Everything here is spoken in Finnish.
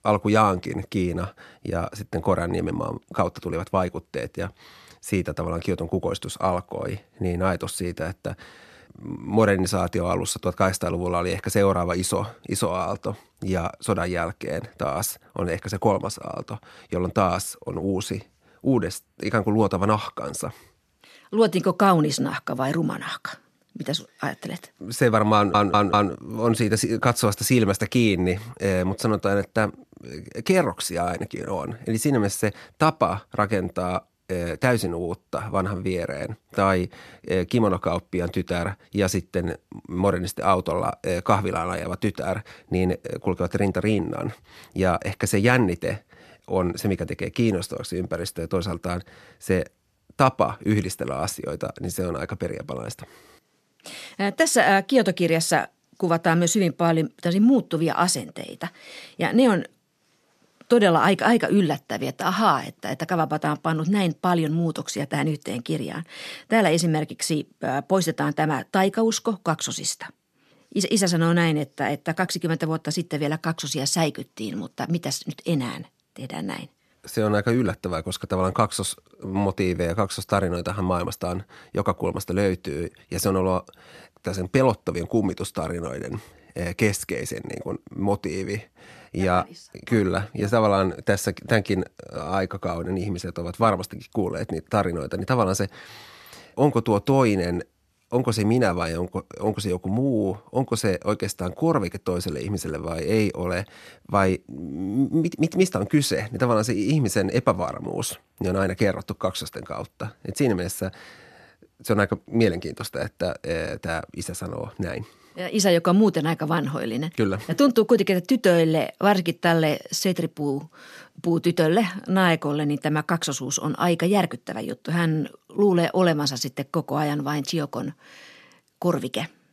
alkujaankin Kiina ja sitten Koran kautta tulivat vaikutteet ja – siitä tavallaan kioton kukoistus alkoi niin aitos siitä, että modernisaatioalussa 1800-luvulla oli ehkä seuraava iso, iso aalto. Ja sodan jälkeen taas on ehkä se kolmas aalto, jolloin taas on uusi, uudest, ikään kuin luotava nahkansa. Luotiinko kaunis nahka vai ruma Mitä ajattelet? Se varmaan on siitä katsovasta silmästä kiinni, mutta sanotaan, että kerroksia ainakin on. Eli siinä mielessä se tapa rakentaa – täysin uutta vanhan viereen tai kimonokauppian tytär ja sitten modernisti autolla kahvilaan ajava tytär, niin kulkevat rinta rinnan. Ja ehkä se jännite on se, mikä tekee kiinnostavaksi ympäristöä ja toisaalta se tapa yhdistellä asioita, niin se on aika periapalaista. Tässä kiotokirjassa kuvataan myös hyvin paljon muuttuvia asenteita ja ne on Todella aika, aika yllättäviä, että ahaa, että, että Kavapata on pannut näin paljon muutoksia tähän yhteen kirjaan. Täällä esimerkiksi poistetaan tämä taikausko kaksosista. Isä, isä sanoo näin, että, että 20 vuotta sitten vielä kaksosia säikyttiin, mutta mitäs nyt enää tehdään näin? Se on aika yllättävää, koska tavallaan kaksosmotiiveja ja kaksostarinoita maailmastaan joka kulmasta löytyy. Ja se on ollut tällaisen pelottavien kummitustarinoiden keskeisen niin motiivi – ja, ja kyllä. Ja tavallaan tässä tämänkin aikakauden ihmiset ovat varmastikin kuulleet niitä tarinoita. Niin tavallaan se, onko tuo toinen, onko se minä vai onko, onko se joku muu? Onko se oikeastaan korvike toiselle ihmiselle vai ei ole? Vai mit, mit, mistä on kyse? Niin tavallaan se ihmisen epävarmuus niin on aina kerrottu kaksosten kautta. Et siinä mielessä se on aika mielenkiintoista, että äh, tämä isä sanoo näin isä, joka on muuten aika vanhoillinen. Kyllä. Ja tuntuu kuitenkin, että tytöille, varsinkin tälle setripuu puu tytölle, naikolle, niin tämä kaksosuus on aika järkyttävä juttu. Hän luulee olemansa sitten koko ajan vain Chiokon korvike.